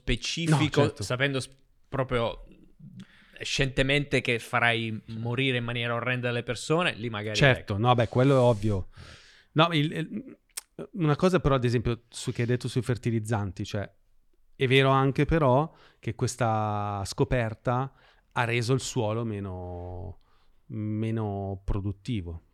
no, certo. sapendo sp- proprio che farai morire in maniera orrenda le persone lì magari certo hai... no beh quello è ovvio no, il, il, una cosa però ad esempio su che hai detto sui fertilizzanti cioè è vero anche però che questa scoperta ha reso il suolo meno meno produttivo